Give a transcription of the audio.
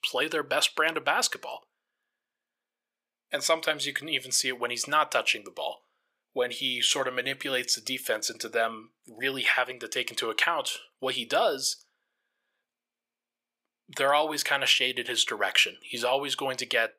play their best brand of basketball. And sometimes you can even see it when he's not touching the ball. When he sort of manipulates the defense into them really having to take into account what he does, they're always kind of shaded his direction. He's always going to get